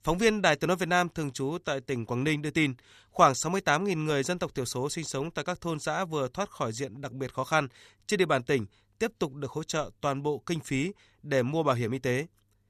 Phóng viên Đài Tiếng nói Việt Nam thường trú tại tỉnh Quảng Ninh đưa tin, khoảng 68.000 người dân tộc thiểu số sinh sống tại các thôn xã vừa thoát khỏi diện đặc biệt khó khăn trên địa bàn tỉnh tiếp tục được hỗ trợ toàn bộ kinh phí để mua bảo hiểm y tế.